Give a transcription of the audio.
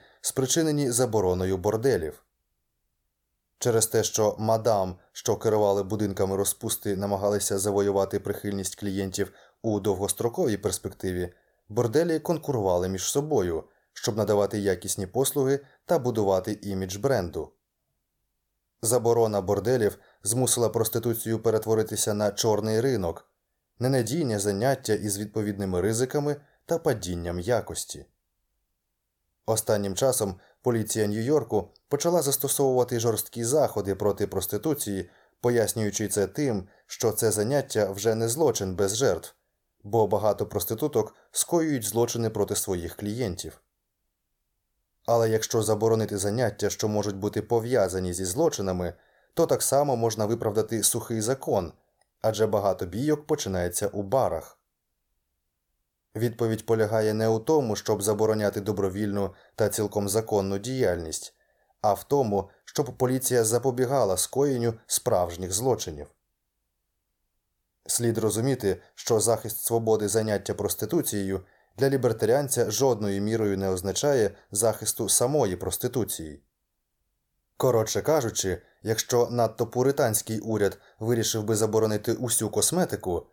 спричинені забороною борделів через те, що мадам, що керували будинками розпусти, намагалися завоювати прихильність клієнтів. У довгостроковій перспективі борделі конкурували між собою, щоб надавати якісні послуги та будувати імідж бренду. Заборона борделів змусила проституцію перетворитися на чорний ринок, ненадійне заняття із відповідними ризиками та падінням якості. Останнім часом поліція Нью-Йорку почала застосовувати жорсткі заходи проти проституції, пояснюючи це тим, що це заняття вже не злочин без жертв. Бо багато проституток скоюють злочини проти своїх клієнтів. Але якщо заборонити заняття, що можуть бути пов'язані зі злочинами, то так само можна виправдати сухий закон, адже багато бійок починається у барах. Відповідь полягає не у тому, щоб забороняти добровільну та цілком законну діяльність, а в тому, щоб поліція запобігала скоєнню справжніх злочинів. Слід розуміти, що захист свободи заняття проституцією для лібертаріанця жодною мірою не означає захисту самої проституції. Коротше кажучи, якщо надто пуританський уряд вирішив би заборонити усю косметику,